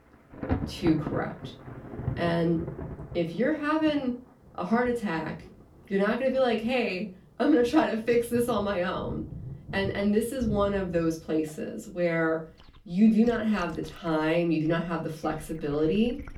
to correct. And if you're having a heart attack, you're not gonna be like, hey, I'm gonna try to fix this on my own. And and this is one of those places where you do not have the time, you do not have the flexibility